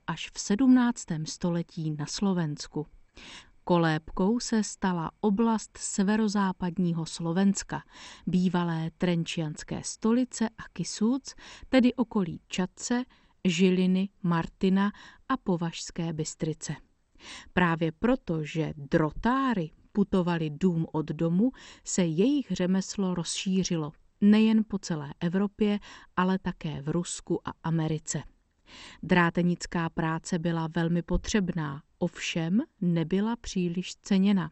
až v 17. století na Slovensku. Kolébkou se stala oblast severozápadního Slovenska, bývalé trenčianské stolice a kysůc, tedy okolí Čatce, Žiliny, Martina a Považské Bystrice. Právě proto, že drotáry putovali dům od domu, se jejich řemeslo rozšířilo nejen po celé Evropě, ale také v Rusku a Americe. Drátenická práce byla velmi potřebná Ovšem, nebyla příliš ceněna.